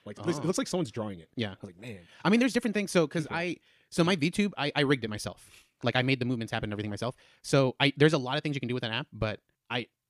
like oh. it, looks, it looks like someone's drawing it yeah I was like man I mean there's different things so cause People. I so my VTube, I I rigged it myself like I made the movements happen and everything myself so I there's a lot of things you can do with an app but I